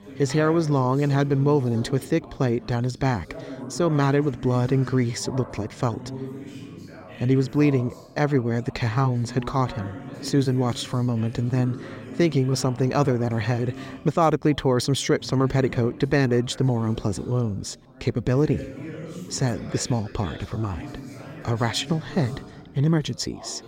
His hair was long and had been woven into a thick plait down his back, so matted with blood and grease it looked like felt. And he was bleeding everywhere the Cahowns had caught him. Susan watched for a moment and then, thinking with something other than her head, methodically tore some strips from her petticoat to bandage the more unpleasant wounds. Capability, said the small part of her mind. A rational head in emergencies.